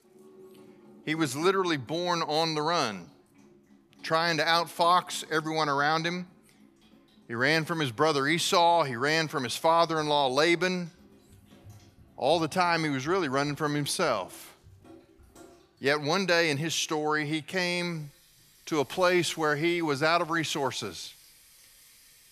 he was literally born on the run, trying to outfox everyone around him. He ran from his brother Esau. He ran from his father in law Laban. All the time, he was really running from himself. Yet one day in his story, he came to a place where he was out of resources.